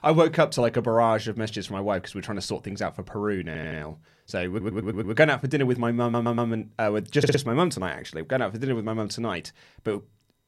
I woke up to like a barrage of messages from my wife because we're trying to sort things out for Peru now. So we're going out for dinner with my mum and uh, with just my mum tonight. Actually, we're going out for dinner with my mum tonight, but